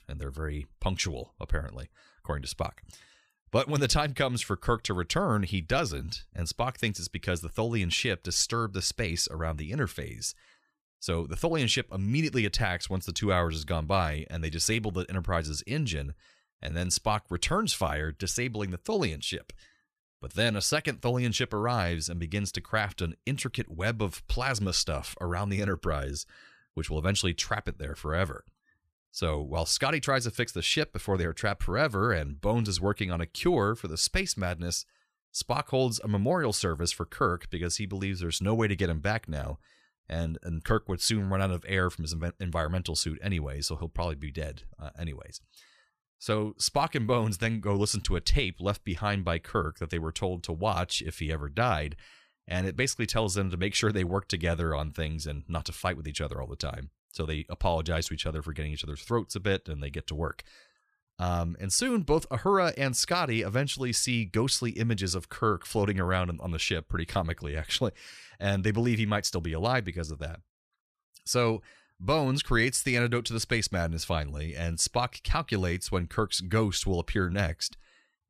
And they're very punctual, apparently, according to Spock. But when the time comes for Kirk to return, he doesn't, and Spock thinks it's because the Tholian ship disturbed the space around the interphase. So the Tholian ship immediately attacks once the two hours has gone by, and they disable the Enterprise's engine, and then Spock returns fire, disabling the Tholian ship. But then a second Tholian ship arrives and begins to craft an intricate web of plasma stuff around the Enterprise, which will eventually trap it there forever. So, while Scotty tries to fix the ship before they are trapped forever, and Bones is working on a cure for the space madness, Spock holds a memorial service for Kirk because he believes there's no way to get him back now, and, and Kirk would soon run out of air from his environmental suit anyway, so he'll probably be dead, uh, anyways. So, Spock and Bones then go listen to a tape left behind by Kirk that they were told to watch if he ever died, and it basically tells them to make sure they work together on things and not to fight with each other all the time. So, they apologize to each other for getting each other's throats a bit and they get to work. Um, and soon, both Ahura and Scotty eventually see ghostly images of Kirk floating around on the ship, pretty comically, actually. And they believe he might still be alive because of that. So, Bones creates the antidote to the space madness finally, and Spock calculates when Kirk's ghost will appear next.